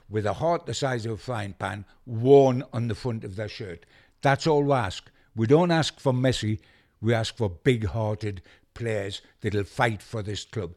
with a heart the size of a frying pan worn on the front of their shirt. That's all we ask. We don't ask for Messi, we ask for big hearted players that'll fight for this club.